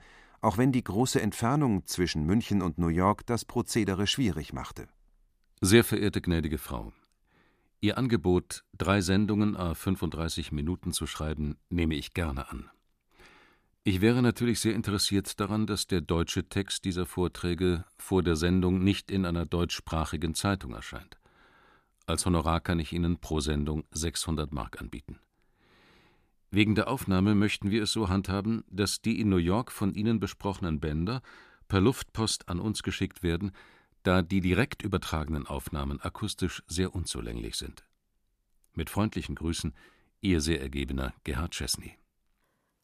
auch wenn die große Entfernung zwischen München und New York das Prozedere schwierig machte. Sehr verehrte gnädige Frau, Ihr Angebot, drei Sendungen a 35 Minuten zu schreiben, nehme ich gerne an. Ich wäre natürlich sehr interessiert daran, dass der deutsche Text dieser Vorträge vor der Sendung nicht in einer deutschsprachigen Zeitung erscheint. Als Honorar kann ich Ihnen pro Sendung 600 Mark anbieten. Wegen der Aufnahme möchten wir es so handhaben, dass die in New York von Ihnen besprochenen Bänder per Luftpost an uns geschickt werden. Da die direkt übertragenen Aufnahmen akustisch sehr unzulänglich sind. Mit freundlichen Grüßen, Ihr sehr ergebener Gerhard Chesney.